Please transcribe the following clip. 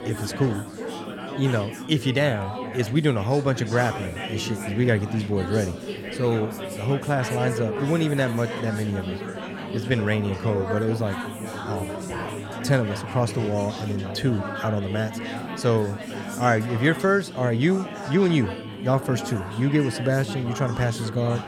if it's cool. You know, if you are down, is we doing a whole bunch of grappling and shit because we gotta get these boys ready. So the whole class lines up. It wasn't even that much that many of us. It's been rainy and cold, but it was like, I don't know, about ten of us across the wall and then two out on the mats. So all right, if you're first, all right, you you and you, y'all first two. You get with Sebastian, you're trying to pass his guard,